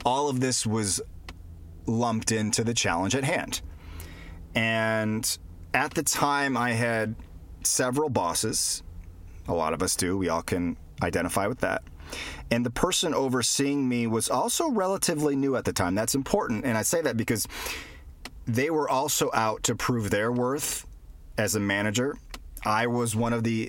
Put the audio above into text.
All of this was lumped into the challenge at hand. And at the time, I had several bosses. A lot of us do. We all can identify with that. And the person overseeing me was also relatively new at the time. That's important. And I say that because they were also out to prove their worth as a manager. I was one of the